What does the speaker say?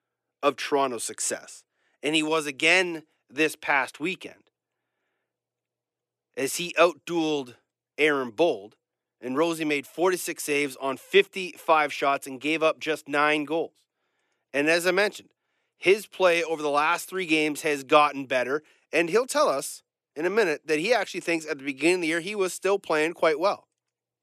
of Toronto's success. And he was again this past weekend as he out Aaron Bold. And Rosie made 46 saves on 55 shots and gave up just nine goals. And as I mentioned, his play over the last three games has gotten better. And he'll tell us in a minute that he actually thinks at the beginning of the year he was still playing quite well.